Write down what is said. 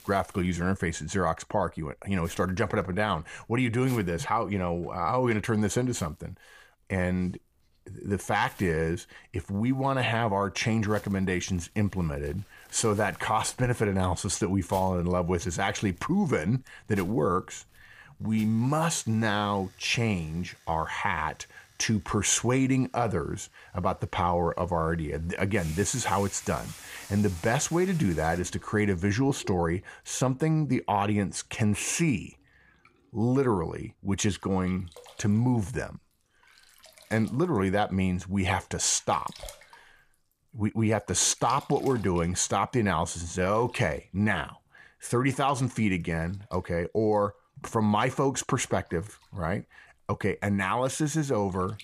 graphical user interface at Xerox Park. You went, you know, started jumping up and down. What are you doing with this? How, you know, how are we going to turn this into something? And the fact is, if we want to have our change recommendations implemented, so that cost benefit analysis that we've fallen in love with is actually proven that it works. We must now change our hat to persuading others about the power of our idea. Again, this is how it's done. And the best way to do that is to create a visual story, something the audience can see, literally, which is going to move them. And literally, that means we have to stop. We, we have to stop what we're doing, stop the analysis, and say, okay, now, 30,000 feet again, okay, or. From my folks' perspective, right? Okay, analysis is over.